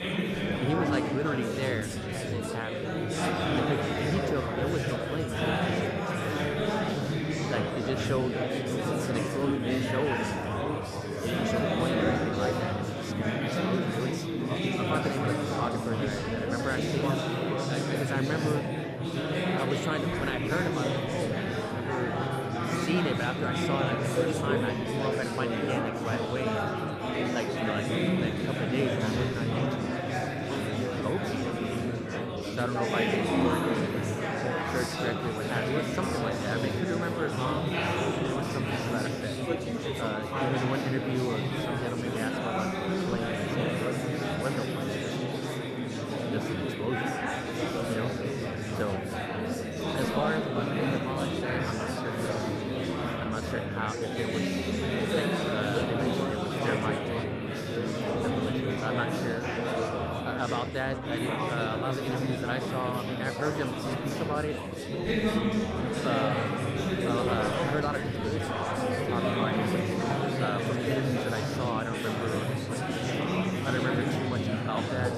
i mean he was like literally there as it happened and the pictures that he took there was no planes it was just an explosion like it just showed an explosion it didn't show any it didn't show a plane or anything like that it was just kind of an explosion it was I forgot the name of the photographer that I that I remember I seen. I go, well, I, I guess I remember. I was trying to when I heard about it, I was like whoa. When I remember seeing it, but after I saw it like the first time, I, I tried to find it again like right away and like you know like in a couple of days, and I was not able to locate it again. So I don't know if I didn't word the search correctly or what have you. It was something like that. I mean, I could remember it wrong, but it was something to that effect. Uh Even one interview of some gentleman, they asked him about the plane, and he said there was. There was no plane. It was just, just an explosion, you know. So, as far as the building being demolished, that I'm not certain of. I'm not certain how if there was like uh they mentioned there was thermite, which is used in demolitions. I'm not sure uh, about that. I didn't. Uh, a lot of the interviews that I saw, I mean, I've heard them speak about it. Uh, uh I heard a lot of conspiracies talk about it, but uh from the interviews that I saw, I don't remember. I don't remember too much about that.